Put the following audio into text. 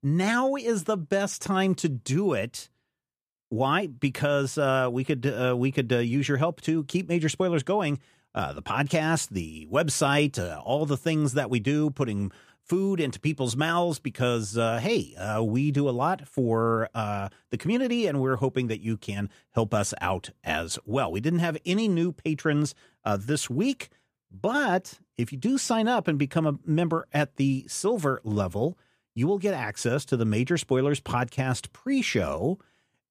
now is the best time to do it. Why? Because uh, we could uh, we could uh, use your help to keep Major Spoilers going, uh, the podcast, the website, uh, all the things that we do, putting. Food into people's mouths because, uh, hey, uh, we do a lot for uh, the community and we're hoping that you can help us out as well. We didn't have any new patrons uh, this week, but if you do sign up and become a member at the Silver Level, you will get access to the Major Spoilers Podcast pre show.